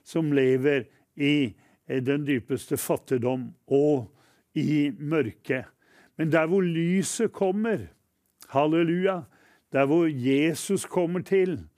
som lever i den dypeste fattigdom og i mørke. Men der hvor lyset kommer, halleluja, der hvor Jesus kommer til,